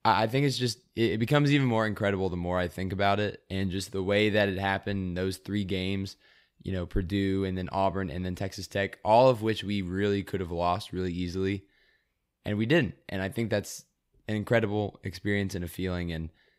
i think it's just it becomes even more incredible the more i think about it and just the way that it happened those three games you know purdue and then auburn and then texas tech all of which we really could have lost really easily and we didn't and i think that's an incredible experience and a feeling and